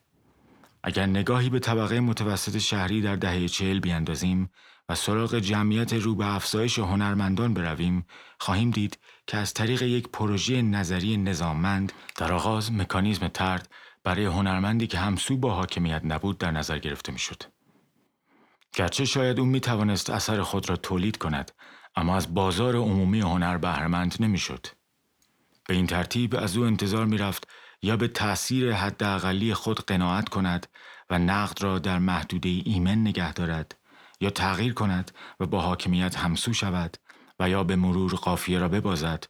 اگر نگاهی به طبقه متوسط شهری در دهه چهل بیندازیم و سراغ جمعیت رو به افزایش هنرمندان برویم خواهیم دید که از طریق یک پروژه نظری نظاممند در آغاز مکانیزم ترد برای هنرمندی که همسو با حاکمیت نبود در نظر گرفته میشد. گرچه شاید اون می توانست اثر خود را تولید کند اما از بازار عمومی هنر بهرمند نمی شد. به این ترتیب از او انتظار می رفت یا به تأثیر حد اقلی خود قناعت کند و نقد را در محدوده ایمن نگه دارد یا تغییر کند و با حاکمیت همسو شود و یا به مرور قافیه را ببازد،